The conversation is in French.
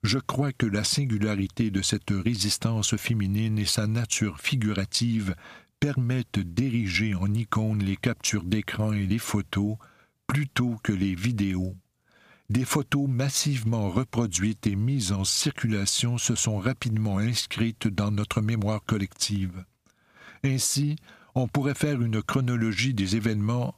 je crois que la singularité de cette résistance féminine et sa nature figurative permettent d'ériger en icônes les captures d'écran et les photos plutôt que les vidéos. Des photos massivement reproduites et mises en circulation se sont rapidement inscrites dans notre mémoire collective. Ainsi, on pourrait faire une chronologie des événements